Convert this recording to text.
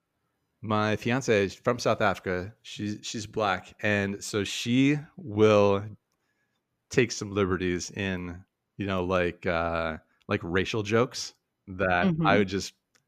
My fiance is from South Africa. She's she's black, and so she will take some liberties in, you know, like uh, like racial jokes that mm-hmm. I would just